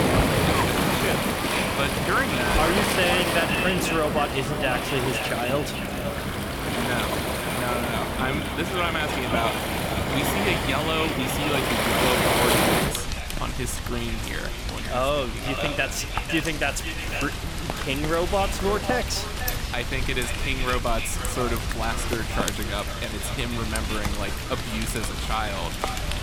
and then they attack the ship but during that, are you saying that Prince Robot isn't actually his child? No, no, no, no. I'm. This is what I'm asking about. We see a yellow. We see like a yellow vortex on his screen here when he's oh, thinking about. Oh, think that. do you think that's? Do you think that's King Robot's vortex? I think it is King Robot's sort of blaster charging up, and it's him remembering like abuse as a child